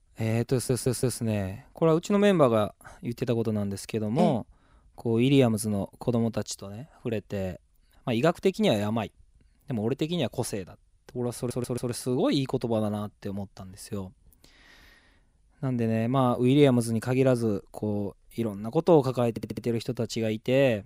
とですね、これはうちのメンバーが言ってたことなんですけども。ええこうウィリアムズの子供たちとね触れて、まあ、医学的には病でも俺的には個性だって俺はそれすごいいい言葉だなって思ったんですよ。なんでね、まあ、ウィリアムズに限らずこういろんなことを抱えてる人たちがいて